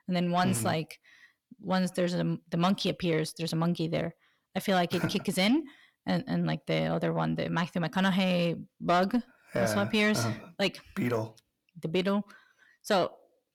and then once mm-hmm. like once there's a the monkey appears, there's a monkey there. I feel like it kicks in. And, and like the other one the matthew mcconaughey bug also yeah, appears uh, like beetle the beetle so